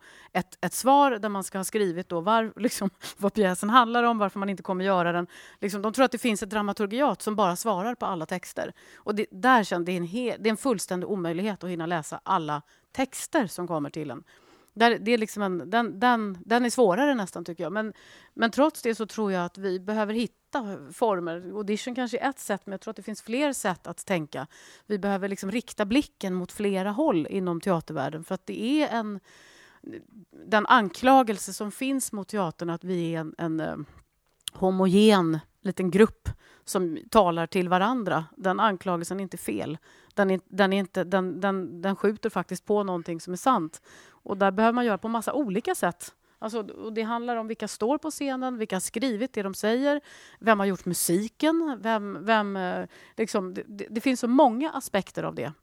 ett, ett svar där man ska ha skrivit då var, liksom, vad pjäsen handlar om, varför man inte kommer göra den. Liksom, de tror att det finns ett dramaturgiat som bara svarar på alla texter. Och Det, där känd, det, är, en he, det är en fullständig omöjlighet att hinna läsa alla texter som kommer till en. Där, det är liksom en den, den, den är svårare nästan, tycker jag. Men, men trots det så tror jag att vi behöver hitta former. Audition kanske är ett sätt, men jag tror att det finns fler sätt att tänka. Vi behöver liksom rikta blicken mot flera håll inom teatervärlden. för att det är en, Den anklagelse som finns mot teatern att vi är en, en, en homogen liten grupp som talar till varandra, den anklagelsen är inte fel. Den, är, den, är inte, den, den, den skjuter faktiskt på någonting som är sant. och Där behöver man göra på en massa olika sätt. Alltså, och det handlar om vilka står på scenen, vilka har skrivit det de säger, vem har gjort musiken? Vem, vem, liksom, det, det finns så många aspekter av det.